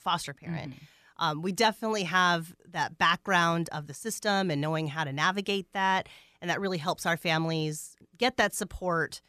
foster parent. Mm-hmm. Um, we definitely have that background of the system and knowing how to navigate that and that really helps our families get that support